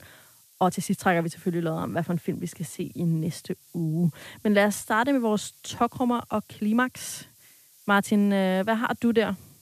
Og til sidst trækker vi selvfølgelig om hvad om, hvilken film vi skal se i næste uge. Men lad os starte med vores tokrummer og klimaks. Martin, øh, hvad har du der?